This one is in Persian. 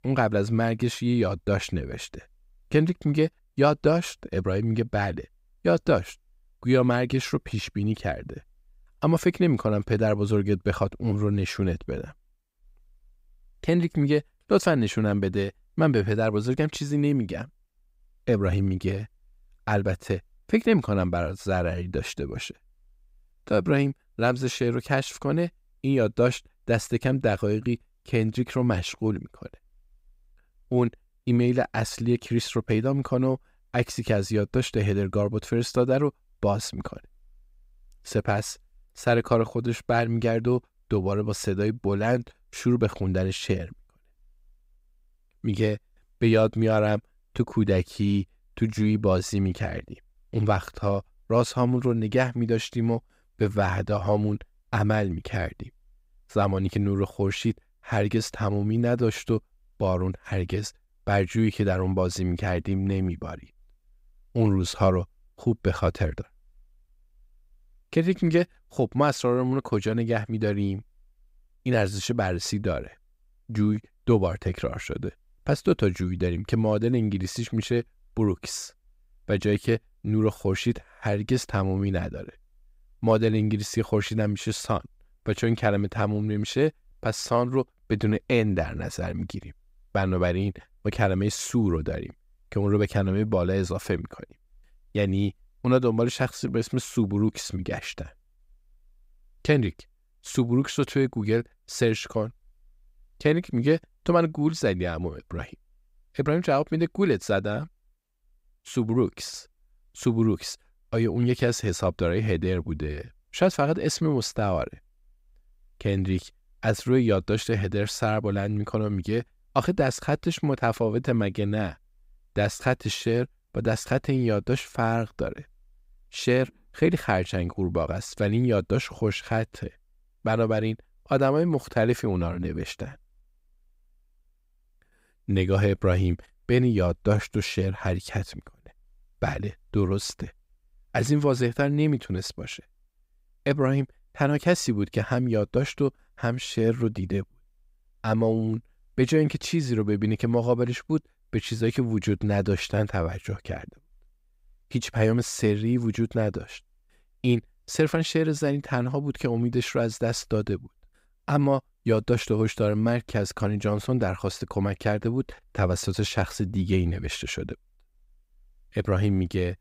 اون قبل از مرگش یه یادداشت نوشته کنریک میگه یادداشت ابراهیم میگه بله یادداشت گویا مرگش رو پیش بینی کرده اما فکر نمی کنم پدر بزرگت بخواد اون رو نشونت بدم کنریک میگه لطفا نشونم بده من به پدر بزرگم چیزی نمیگم ابراهیم میگه البته فکر نمی کنم برات ضرری داشته باشه تا دا ابراهیم رمز شعر رو کشف کنه این یادداشت دست کم دقایقی کندریک رو مشغول میکنه اون ایمیل اصلی کریس رو پیدا میکنه و عکسی که از یاد داشت هدر گاربوت فرستاده رو باز میکنه سپس سر کار خودش برمیگرد و دوباره با صدای بلند شروع به خوندن شعر میکنه میگه به یاد میارم تو کودکی تو جویی بازی میکردیم اون وقتها راز هامون رو نگه میداشتیم و به وحده هامون عمل میکردیم زمانی که نور خورشید هرگز تمومی نداشت و بارون هرگز بر جویی که در اون بازی می کردیم اون روزها رو خوب به خاطر دار. کتی میگه خب ما رو کجا نگه میداریم؟ این ارزش بررسی داره. جوی دو بار تکرار شده. پس دو تا جوی داریم که معادل انگلیسیش میشه بروکس و جایی که نور خورشید هرگز تمومی نداره. مدل انگلیسی خورشید هم میشه سان و چون کلمه تموم نمیشه پس سان رو بدون ان در نظر میگیریم بنابراین ما کلمه سو رو داریم که اون رو به کلمه بالا اضافه میکنیم یعنی اونا دنبال شخصی به اسم سوبروکس میگشتن کنریک سوبروکس رو توی گوگل سرچ کن کنریک میگه تو من گول زدی امو ابراهیم ابراهیم جواب میده گولت زدم سوبروکس سوبروکس آیا اون یکی از حسابدارای هدر بوده شاید فقط اسم مستعاره کنریک از روی یادداشت هدر سر بلند میکنه و میگه آخه دستخطش متفاوت مگه نه دستخط شعر با دستخط این یادداشت فرق داره شعر خیلی خرچنگ قورباغه است ولی این یادداشت خوشخطه بنابراین آدمای مختلفی اونا رو نوشتن نگاه ابراهیم بین یادداشت و شعر حرکت میکنه بله درسته از این واضحتر نمیتونست باشه ابراهیم تنها کسی بود که هم یادداشت و هم شعر رو دیده بود اما اون به جای اینکه چیزی رو ببینه که مقابلش بود به چیزایی که وجود نداشتن توجه کرده بود هیچ پیام سری وجود نداشت این صرفا شعر زنی تنها بود که امیدش رو از دست داده بود اما یادداشت هوش داره مرک که از کانی جانسون درخواست کمک کرده بود توسط شخص دیگه ای نوشته شده بود ابراهیم میگه